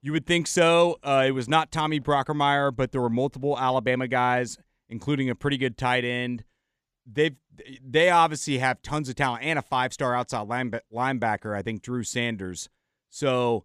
You would think so. Uh, it was not Tommy Brockermeyer, but there were multiple Alabama guys, including a pretty good tight end. They they obviously have tons of talent and a five star outside linebacker I think Drew Sanders so